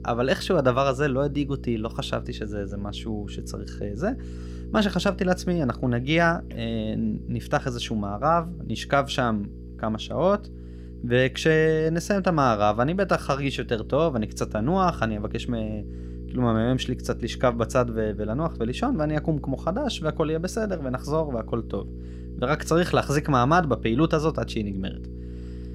אבל איכשהו הדבר הזה לא הדאיג אותי לא חשבתי שזה איזה משהו שצריך זה מה שחשבתי לעצמי אנחנו נגיע נפתח איזשהו מערב, נשכב שם כמה שעות. וכשנסיים את המערב אני בטח ארגיש יותר טוב אני קצת אנוח אני אבקש מהמיומם שלי קצת לשכב בצד ו... ולנוח ולישון ואני אקום כמו חדש והכל יהיה בסדר ונחזור והכל טוב. ורק צריך להחזיק מעמד בפעילות הזאת עד שהיא נגמרת.